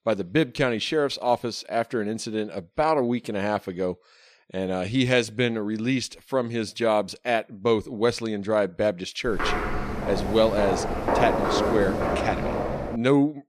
by the bibb county sheriff's office after an incident about a week and a half ago and uh he has been released from his jobs at both Wesleyan Drive Baptist Church as well as Tattnall Square Academy. No